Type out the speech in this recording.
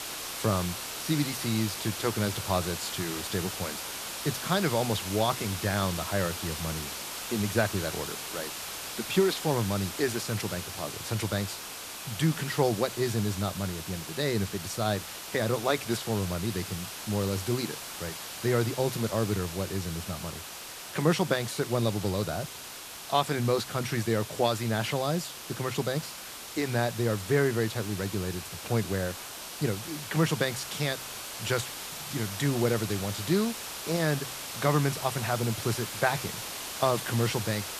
from CBDCs to tokenized deposits to stable coins, it's kind of almost walking down the hierarchy of money in exactly that order, right? The purest form of money is a central bank deposit. Central banks do control what is and is not money at the end of the day. And if they decide, hey, I don't like this form of money, they can more or less delete it, right? They are the ultimate arbiter of what is and is not money. Commercial banks sit one level below that. Often in most countries, they are quasi nationalized, the commercial banks, in that they are very, very tightly regulated to the point where you know, commercial banks can't just you know do whatever they want to do, and governments often have an implicit backing of commercial bank